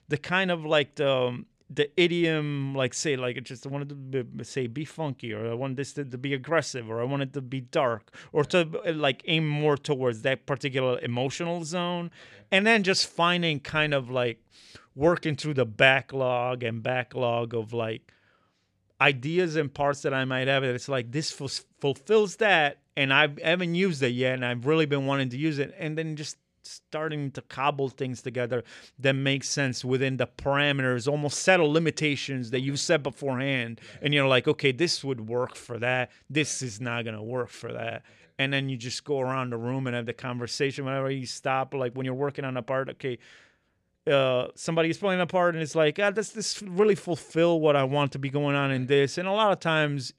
The kind of like the um, the idiom, like say like I just wanted to be, say be funky, or I want this to, to be aggressive, or I want it to be dark, or to uh, like aim more towards that particular emotional zone, and then just finding kind of like working through the backlog and backlog of like ideas and parts that I might have that it's like this f- fulfills that, and I haven't used it yet, and I've really been wanting to use it, and then just. Starting to cobble things together that make sense within the parameters, almost set of limitations that you've set beforehand, right. and you're like, okay, this would work for that. This right. is not gonna work for that. Right. And then you just go around the room and have the conversation. Whenever you stop, like when you're working on a part, okay. Uh, somebody is playing a part and it's like, does oh, this, this really fulfill what I want to be going on in this? And a lot of times